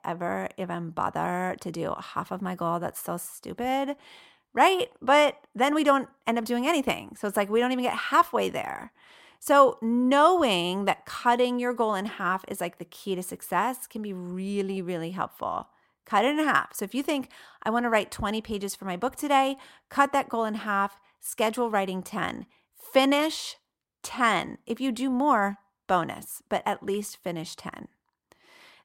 ever even bother to do half of my goal? That's so stupid. Right? But then we don't end up doing anything. So it's like we don't even get halfway there. So knowing that cutting your goal in half is like the key to success can be really, really helpful. Cut it in half. So if you think, I want to write 20 pages for my book today, cut that goal in half, schedule writing 10. Finish 10. If you do more, bonus, but at least finish 10.